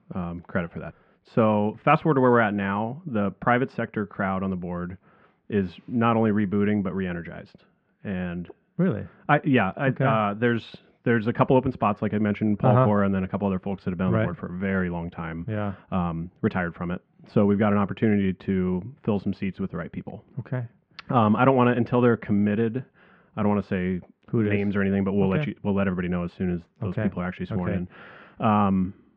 um, credit for that. So, fast forward to where we're at now the private sector crowd on the board is not only rebooting, but re energized. And, Really? I, yeah. Okay. I, uh, there's there's a couple open spots, like I mentioned, Paul uh-huh. Cora and then a couple other folks that have been on right. the board for a very long time, Yeah. Um, retired from it. So we've got an opportunity to fill some seats with the right people. Okay. Um, I don't want to until they're committed. I don't want to say who names is. or anything, but we'll okay. let you. We'll let everybody know as soon as those okay. people are actually sworn okay. in. Um,